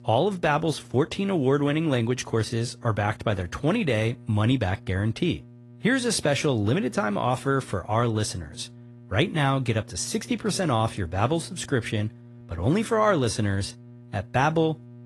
all of Babel's 14 award-winning language courses are backed by their 20-day money-back guarantee. Here's a special limited-time offer for our listeners. Right now, get up to 60% off your Babel subscription, but only for our listeners, at